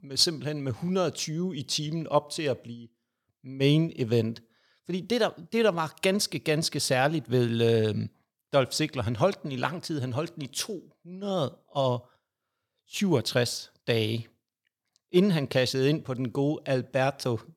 med simpelthen med 120 i timen op til at blive main event. Fordi det, der, det der var ganske, ganske særligt ved øh, Dolph Ziggler, han holdt den i lang tid, han holdt den i 267 dage, inden han kastede ind på den gode Alberto